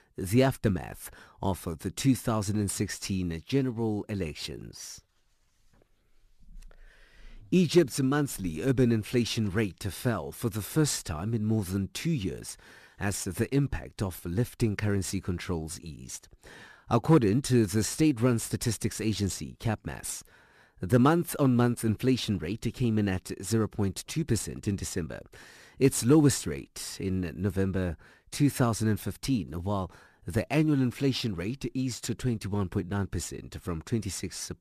the aftermath of the 2016 general elections. Egypt's monthly urban inflation rate fell for the first time in more than two years as the impact of lifting currency controls eased. According to the state-run statistics agency, CAPMAS, the month-on-month inflation rate came in at 0.2% in December, its lowest rate in November 2015, while the annual inflation rate eased to 21.9% from 26